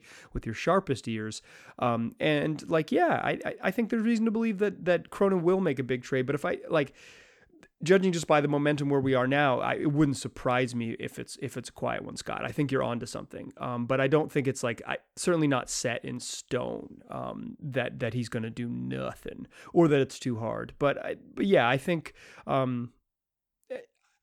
with your sharpest ears um and like yeah i i think there's reason to believe that that cronin will make a big trade but if i like Judging just by the momentum where we are now, I, it wouldn't surprise me if it's if it's a quiet one, Scott. I think you're on to something. Um, but I don't think it's like, I, certainly not set in stone um, that that he's going to do nothing or that it's too hard. But, I, but yeah, I think. Um,